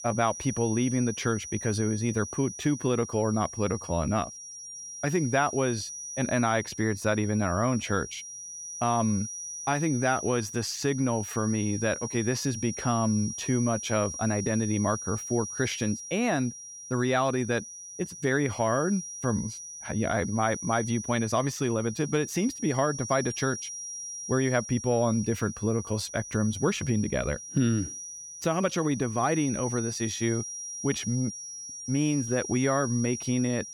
about people leaving the church because it was either too political or not political enough, I think that was. And, and I experienced that even in our own church, um, I think that was the signal for me that okay, this has become too much of an identity marker for Christians. And the reality that it's very hard from yeah, I, my my viewpoint is obviously limited, but it seems to be hard to find a church where you have people on different political spectrums worshiping together. Hmm. So how much are we dividing over this issue, which? M- Means that we are making it